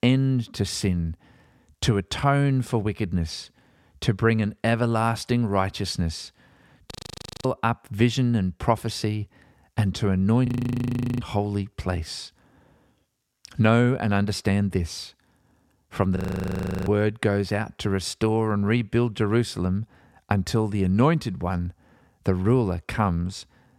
end to sin, to atone for wickedness, to bring an everlasting righteousness, to seal up vision and prophecy, and to anoint holy place. Know and understand this from the word goes out to restore and rebuild Jerusalem until the anointed one, the ruler, comes,